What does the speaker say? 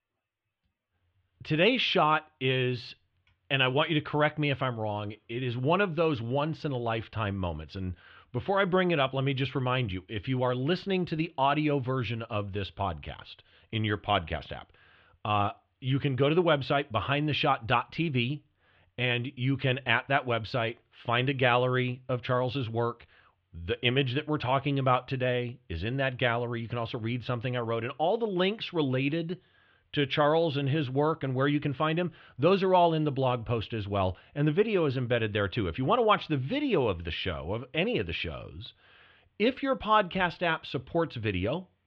today's shot is, and I want you to correct me if I'm wrong, it is one of those once in a lifetime moments. And before I bring it up, let me just remind you if you are listening to the audio version of this podcast in your podcast app, uh, you can go to the website behindtheshot.tv. And you can at that website find a gallery of Charles's work. The image that we're talking about today is in that gallery. You can also read something I wrote and all the links related to Charles and his work and where you can find him, those are all in the blog post as well. And the video is embedded there too. If you want to watch the video of the show, of any of the shows, if your podcast app supports video,